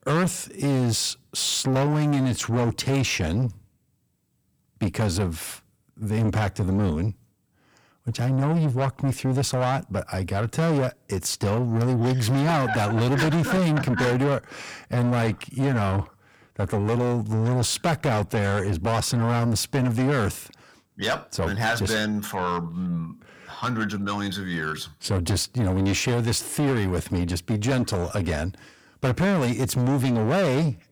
earth is slowing in its rotation because of the impact of the moon, which I know you've walked me through this a lot, but I got to tell you it still really wigs me out that little bitty thing compared to and like, you know, that the little the little speck out there is bossing around the spin of the Earth. Yep, so it has just, been for hundreds of millions of years. So just you know, when you share this theory with me, just be gentle again. But apparently, it's moving away,